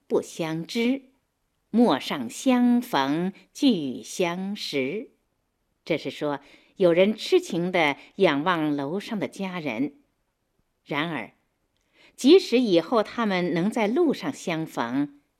不相知，陌上相逢俱相识。这是说。有人痴情的仰望楼上的佳人，然而，即使以后他们能在路上相逢